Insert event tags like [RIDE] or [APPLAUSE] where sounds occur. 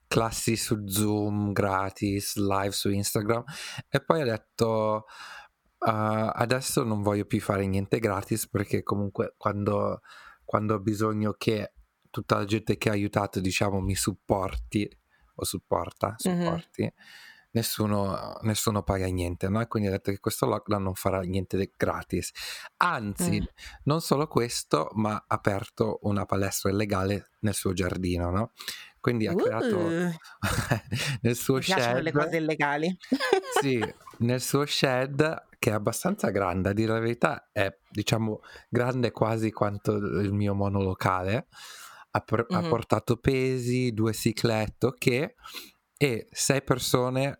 classi su Zoom gratis live su Instagram, e poi ha detto. Uh, adesso non voglio più fare niente gratis perché comunque quando, quando ho bisogno che tutta la gente che ha aiutato diciamo mi supporti o supporta, supporti uh-huh. nessuno, nessuno paga niente, no? E quindi ha detto che questo lockdown non farà niente de- gratis. Anzi, uh-huh. non solo questo ma ha aperto una palestra illegale nel suo giardino, no? Quindi ha uh-huh. creato... [RIDE] nel suo mi shed... le cose illegali. Sì, nel suo shed che è abbastanza grande a dire la verità è diciamo grande quasi quanto il mio mono locale ha, pre- mm-hmm. ha portato pesi due ciclette ok e sei persone